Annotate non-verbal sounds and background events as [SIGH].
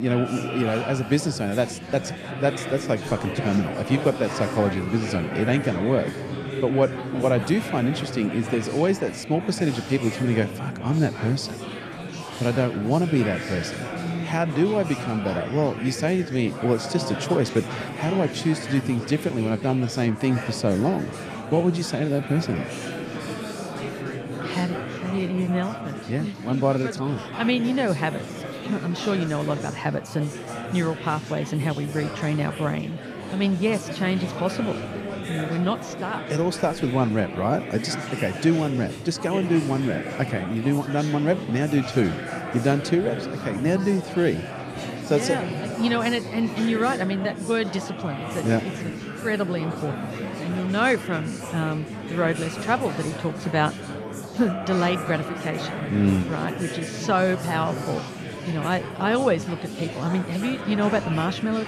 you know w- you know as a business owner that's that's that's that's like fucking terminal if you've got that psychology as a business owner it ain't going to work but what what I do find interesting is there's always that small percentage of people who come in and go fuck I'm that person but I don't want to be that person. Mm. How do I become better? Well, you say to me, well, it's just a choice, but how do I choose to do things differently when I've done the same thing for so long? What would you say to that person? How do, how do you eat an elephant? Yeah, one bite [LAUGHS] but, at a time. I mean, you know, habits. [CLEARS THROAT] I'm sure you know a lot about habits and neural pathways and how we retrain our brain. I mean, yes, change is possible. You know, we're not stuck. It all starts with one rep, right? Mm. I just okay, do one rep. Just go yeah. and do one rep. Okay, yeah. you do done one rep. Now do two. You've done two reps. Okay, now yeah. do three. So it's yeah, a, you know, and it and, and you're right. I mean, that word discipline. It's a yeah. it's an incredibly important word. And you'll know from um, the road less traveled that he talks about [CLEARS THROAT] delayed gratification, mm. right? Which is so powerful. You know, I I always look at people. I mean, have you you know about the marshmallow